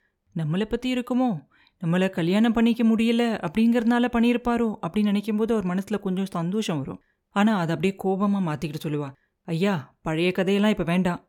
நம்மளை பற்றி இருக்குமோ நம்மளை கல்யாணம் பண்ணிக்க முடியல அப்படிங்கிறதுனால பண்ணியிருப்பாரோ அப்படின்னு நினைக்கும் போது அவர் மனசில் கொஞ்சம் சந்தோஷம் வரும் ஆனால் அதை அப்படியே கோபமாக மாற்றிக்கிட்டு சொல்லுவாள் ஐயா பழைய கதையெல்லாம் இப்போ வேண்டாம்